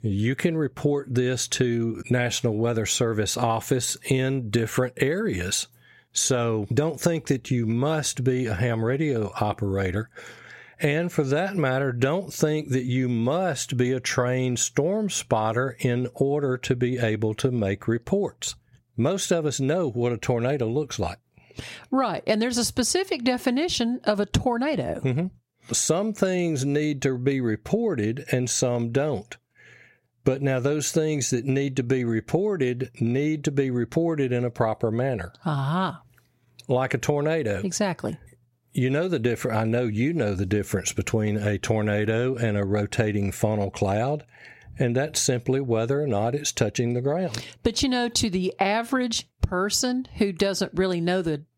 You can report this to National Weather Service office in different areas. So don't think that you must be a ham radio operator and for that matter don't think that you must be a trained storm spotter in order to be able to make reports most of us know what a tornado looks like right and there's a specific definition of a tornado mm-hmm. some things need to be reported and some don't but now those things that need to be reported need to be reported in a proper manner ah uh-huh. like a tornado exactly you know the difference. I know you know the difference between a tornado and a rotating funnel cloud, and that's simply whether or not it's touching the ground. But you know, to the average person who doesn't really know the,